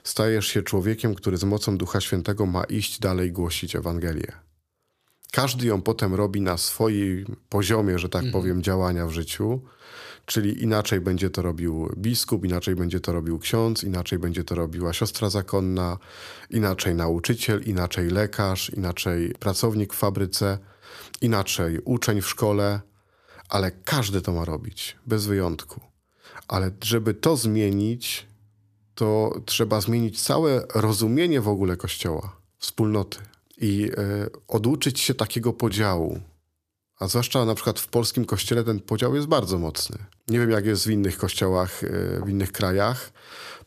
stajesz się człowiekiem, który z mocą ducha świętego ma iść dalej głosić Ewangelię. Każdy ją potem robi na swoim poziomie, że tak mhm. powiem, działania w życiu. Czyli inaczej będzie to robił biskup, inaczej będzie to robił ksiądz, inaczej będzie to robiła siostra zakonna, inaczej nauczyciel, inaczej lekarz, inaczej pracownik w fabryce, inaczej uczeń w szkole, ale każdy to ma robić, bez wyjątku. Ale żeby to zmienić, to trzeba zmienić całe rozumienie w ogóle kościoła, wspólnoty i y, oduczyć się takiego podziału. A zwłaszcza na przykład w polskim kościele ten podział jest bardzo mocny. Nie wiem, jak jest w innych kościołach, w innych krajach.